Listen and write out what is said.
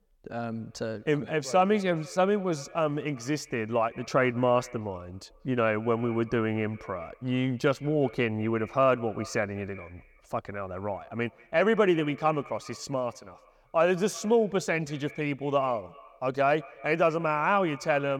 to. If, if something if something was um, existed like the trade mastermind, you know, when we were doing Impre, you just walk in, you would have heard what we said, and you'd have gone fucking hell. They're right. I mean, everybody that we come across is smart enough. Like, There's a small percentage of people that are okay, and it doesn't matter how you tell